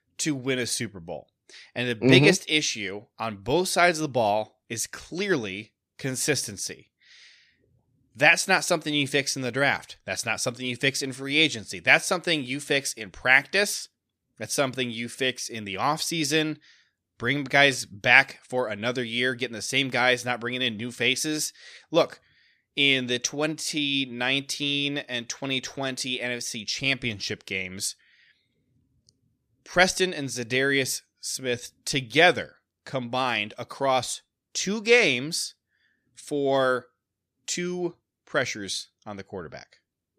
to win a Super Bowl. And the mm-hmm. biggest issue on both sides of the ball is clearly consistency. That's not something you fix in the draft. That's not something you fix in free agency. That's something you fix in practice. That's something you fix in the offseason. Bring guys back for another year, getting the same guys, not bringing in new faces. Look, in the 2019 and 2020 NFC Championship games, Preston and Zadarius Smith together combined across two games for two pressures on the quarterback.